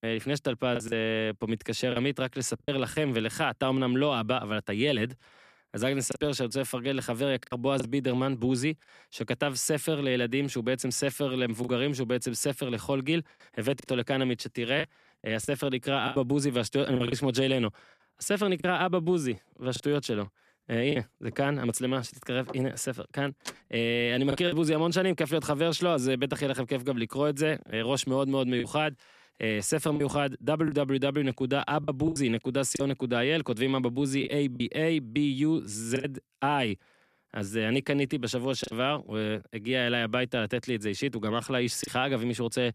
לפני שתלפז uh, פה מתקשר עמית, רק לספר לכם ולך, אתה אמנם לא אבא, אבל אתה ילד, אז רק נספר שאני רוצה לפרגן לחבר יקר בועז בידרמן בוזי, שכתב ספר לילדים, שהוא בעצם ספר למבוגרים, שהוא בעצם ספר לכל גיל, הבאתי אותו לכאן עמית שתראה, uh, הספר נקרא אבא בוזי והשטויות, אני מרגיש כמו ג'יי לנו, הספר נקרא אבא בוזי והשטויות שלו. Uh, הנה, זה כאן, המצלמה שתתקרב, הנה הספר כאן. Uh, אני מכיר את בוזי המון שנים, כיף להיות חבר שלו, אז בטח יהיה לכם כיף גם לקרוא את זה, uh, ראש מאוד מאוד מיוחד. Uh, ספר מיוחד, www.ababuzi.co.il, כותבים בוזי A-B-A-B-U-Z-I. אז uh, אני קניתי בשבוע שעבר, הוא uh, הגיע אליי הביתה לתת לי את זה אישית, הוא גם אחלה איש שיחה, אגב, אם מישהו רוצה